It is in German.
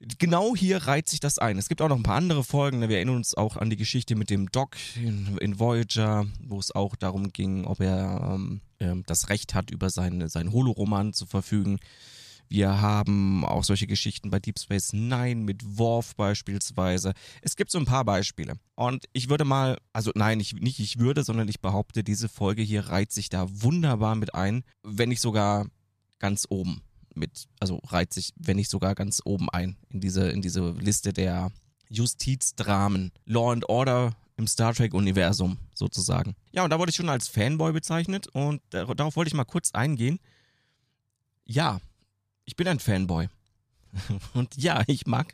Genau hier reiht sich das ein. Es gibt auch noch ein paar andere Folgen, wir erinnern uns auch an die Geschichte mit dem Doc in Voyager, wo es auch darum ging, ob er das Recht hat, über seinen Holoroman zu verfügen. Wir haben auch solche Geschichten bei Deep Space Nine mit Worf beispielsweise. Es gibt so ein paar Beispiele. Und ich würde mal, also nein, ich, nicht ich würde, sondern ich behaupte, diese Folge hier reiht sich da wunderbar mit ein. Wenn ich sogar ganz oben mit also reiht sich wenn ich sogar ganz oben ein in diese in diese Liste der Justizdramen Law and Order im Star Trek Universum sozusagen ja und da wurde ich schon als Fanboy bezeichnet und darauf wollte ich mal kurz eingehen ja ich bin ein Fanboy und ja ich mag